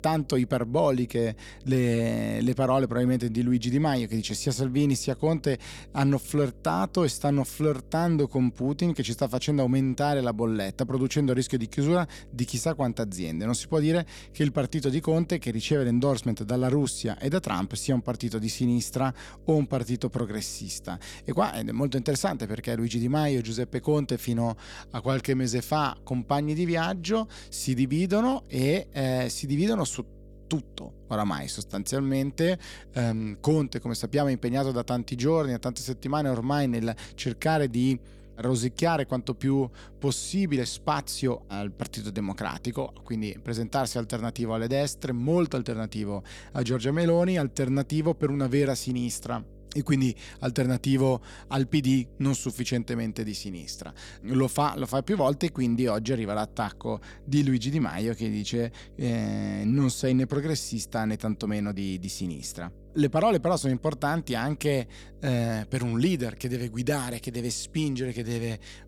iperboliche le, le parole probabilmente di Luigi Di Maio che dice sia Salvini sia Conte hanno flirtato e stanno flirtando con Putin che ci sta facendo aumentare la bolletta producendo il rischio di chiusura di chissà quante aziende. Non si può dire che il partito di Conte che riceve l'endorsement dalla Russia e da Trump sia un partito di sinistra o un partito progressista. E qua è molto interessante perché Luigi Di Maio e Giuseppe Conte fino a qualche mese fa compagni di viaggio si dividono e... Eh, si dividono su tutto oramai sostanzialmente um, Conte come sappiamo è impegnato da tanti giorni da tante settimane ormai nel cercare di rosicchiare quanto più possibile spazio al partito democratico quindi presentarsi alternativo alle destre molto alternativo a Giorgia Meloni alternativo per una vera sinistra e quindi alternativo al PD non sufficientemente di sinistra. Lo fa, lo fa più volte e quindi oggi arriva l'attacco di Luigi Di Maio che dice: eh, Non sei né progressista né tantomeno di, di sinistra. Le parole però sono importanti anche eh, per un leader che deve guidare, che deve spingere, che deve